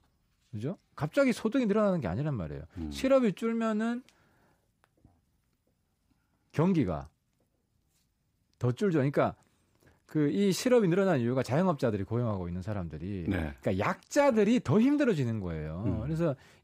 그죠 갑자기 소득이 늘어나는 게 아니란 말이에요. 음. 실업이 줄면은 경기가 더 줄죠. 그러니까. 그이 실업이 늘어난 이유가 자영업자들이 고용하고 있는 사람들이, 네. 그러니까 약자들이 더 힘들어지는 거예요. 음. 그래서